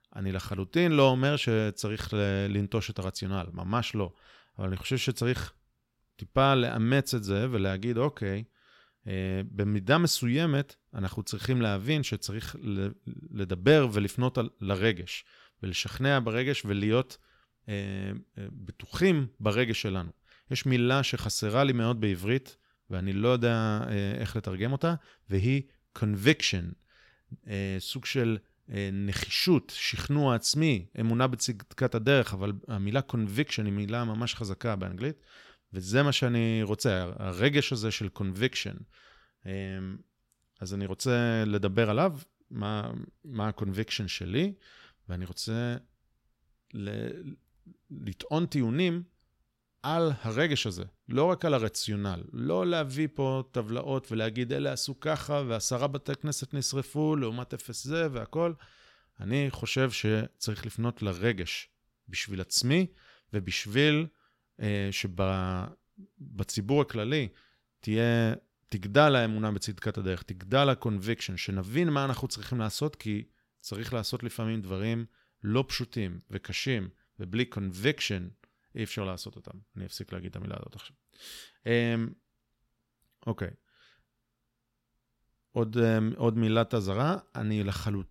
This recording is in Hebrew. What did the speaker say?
אני לחלוטין לא אומר שצריך לנטוש את הרציונל, ממש לא. אבל אני חושב שצריך טיפה לאמץ את זה ולהגיד, אוקיי, במידה מסוימת אנחנו צריכים להבין שצריך לדבר ולפנות לרגש, ולשכנע ברגש ולהיות בטוחים ברגש שלנו. יש מילה שחסרה לי מאוד בעברית, ואני לא יודע איך לתרגם אותה, והיא conviction. סוג של נחישות, שכנוע עצמי, אמונה בצדקת הדרך, אבל המילה conviction היא מילה ממש חזקה באנגלית, וזה מה שאני רוצה, הרגש הזה של conviction. אז אני רוצה לדבר עליו, מה ה-conviction ה- שלי, ואני רוצה לטעון טיעונים. על הרגש הזה, לא רק על הרציונל, לא להביא פה טבלאות ולהגיד, אלה עשו ככה ועשרה בתי כנסת נשרפו, לעומת אפס זה והכל, אני חושב שצריך לפנות לרגש בשביל עצמי, ובשביל שבציבור הכללי תהיה, תגדל האמונה בצדקת הדרך, תגדל ה-conviction, שנבין מה אנחנו צריכים לעשות, כי צריך לעשות לפעמים דברים לא פשוטים וקשים, ובלי conviction. אי אפשר לעשות אותם, אני אפסיק להגיד את המילה הזאת עכשיו. אוקיי, um, okay. עוד, um, עוד מילת אזהרה, אני